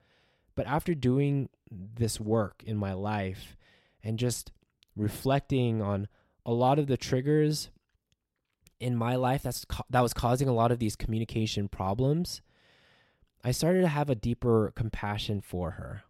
but after doing this work in my life and just reflecting on a lot of the triggers in my life that's that was causing a lot of these communication problems, I started to have a deeper compassion for her.